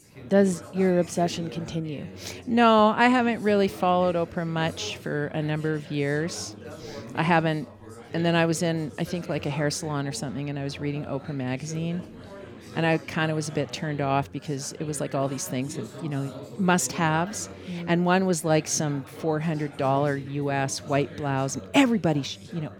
Does your obsession continue? No, I haven't really followed Oprah much for a number of years. I haven't. And then I was in, I think, like a hair salon or something, and I was reading Oprah Magazine. And I kind of was a bit turned off because it was like all these things that, you know, must haves. Mm-hmm. And one was like some $400 US white blouse. And everybody, sh- you know,